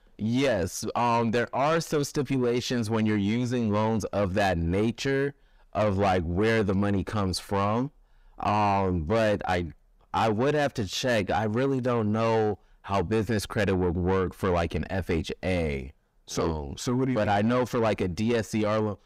Yes. Um, there are some stipulations when you're using loans of that nature, of like where the money comes from. Um, but I, I would have to check. I really don't know how business credit would work for like an FHA. So, um, so what do you? But mean? I know for like a DSCR loan.